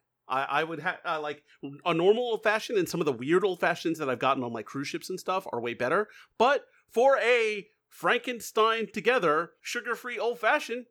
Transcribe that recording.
I, I would have uh, like a normal old fashioned, and some of the weird old fashions that I've gotten on my cruise ships and stuff are way better. But for a Frankenstein together, sugar-free, old-fashioned.